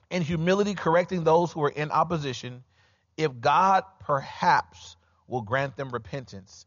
in humility, correcting those who are in opposition. If God perhaps will grant them repentance.